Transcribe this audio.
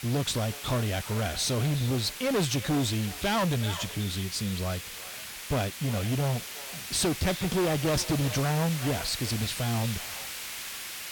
looks like cardiac arrest so he was in his jacuzzi found in his jacuzzi it seems like but you know you don't so technically i guess did he drown yes because he was found